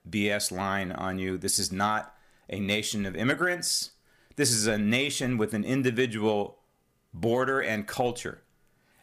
BS line on you, this is not a nation of immigrants. This is a nation with an individual border and culture.